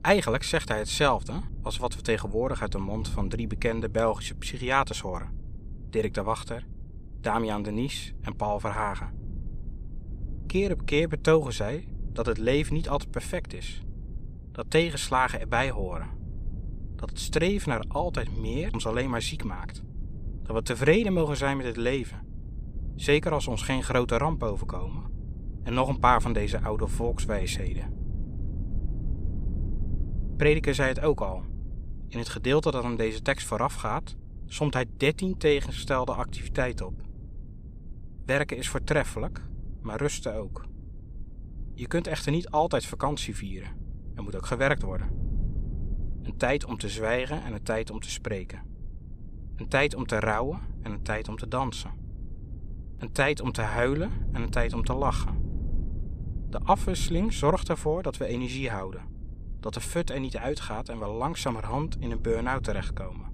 Eigenlijk zegt hij hetzelfde. Als wat we tegenwoordig uit de mond van drie bekende Belgische psychiaters horen: Dirk de Wachter, Damian Denis en Paul Verhagen. Keer op keer betogen zij dat het leven niet altijd perfect is, dat tegenslagen erbij horen, dat het streven naar altijd meer ons alleen maar ziek maakt, dat we tevreden mogen zijn met het leven, zeker als ons geen grote rampen overkomen, en nog een paar van deze oude volkswijsheden. Prediker zei het ook al. In het gedeelte dat aan deze tekst voorafgaat, somt hij dertien tegengestelde activiteiten op. Werken is voortreffelijk, maar rusten ook. Je kunt echter niet altijd vakantie vieren. Er moet ook gewerkt worden. Een tijd om te zwijgen en een tijd om te spreken. Een tijd om te rouwen en een tijd om te dansen. Een tijd om te huilen en een tijd om te lachen. De afwisseling zorgt ervoor dat we energie houden. Dat de fut er niet uitgaat en we langzamerhand in een burn-out terechtkomen.